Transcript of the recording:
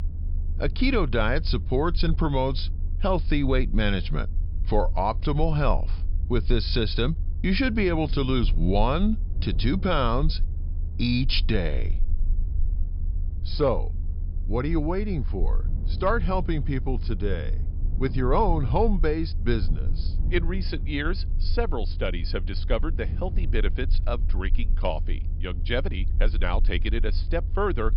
A keto diet supports and promotes healthy weight management for optimal health. With this system, you should be able to lose one to two pounds each day. So, what are you waiting for? Start helping people today. With your own home based business. In recent years, several studies have discovered the healthy benefits of drinking coffee. Longevity has now taken it a step further